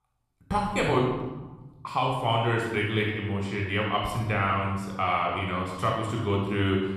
Talking about how founders regulate emotion. You have ups and downs. uh You know, struggles to go through.